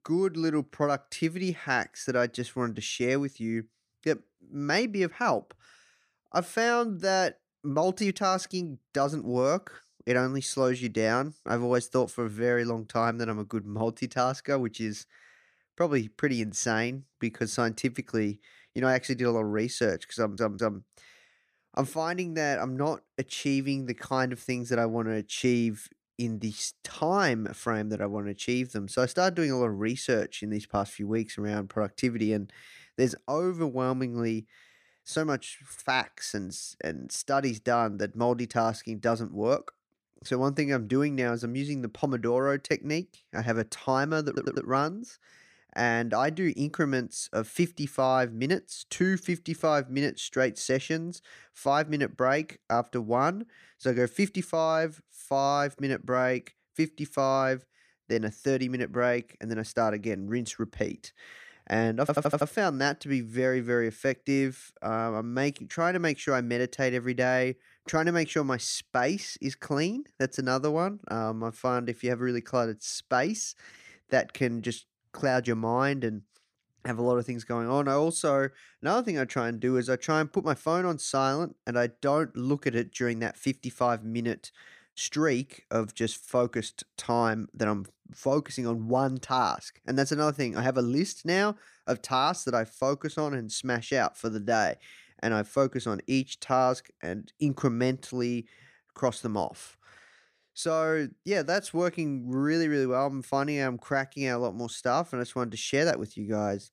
good little productivity hacks that i just wanted to share with you that may be of help i found that multitasking doesn't work it only slows you down i've always thought for a very long time that i'm a good multitasker which is probably pretty insane because scientifically you know i actually did a lot of research because i'm I'm finding that I'm not achieving the kind of things that I want to achieve in this time frame that I want to achieve them. So I started doing a lot of research in these past few weeks around productivity and there's overwhelmingly so much facts and and studies done that multitasking doesn't work. So one thing I'm doing now is I'm using the Pomodoro technique. I have a timer that runs and I do increments of 55 minutes, two 55 minute straight sessions, five minute break after one. So I go 55, five minute break, 55, then a 30 minute break, and then I start again, rinse, repeat. And I found that to be very, very effective. Um, I'm making trying to make sure I meditate every day, I'm trying to make sure my space is clean. That's another one. Um, I find if you have a really cluttered space, that can just. Cloud your mind and have a lot of things going on. I also, another thing I try and do is I try and put my phone on silent and I don't look at it during that 55 minute streak of just focused time that I'm focusing on one task. And that's another thing. I have a list now of tasks that I focus on and smash out for the day. And I focus on each task and incrementally cross them off. So, yeah, that's working really really well. I'm finding I'm cracking out a lot more stuff and I just wanted to share that with you guys.